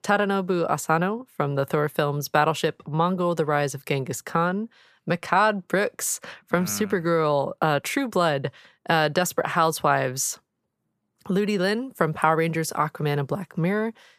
Taranobu Asano from the Thor films, Battleship, Mongo, The Rise of Genghis Khan. Makad Brooks from uh, Supergirl, uh, True Blood, uh, Desperate Housewives, Ludi Lin from Power Rangers, Aquaman, and Black Mirror,